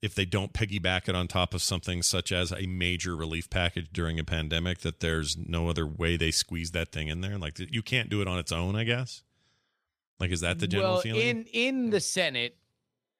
if they don't piggyback it on top of something such as a major relief package during a pandemic that there's no other way they squeeze that thing in there like you can't do it on its own i guess like is that the general well, feeling in, in the senate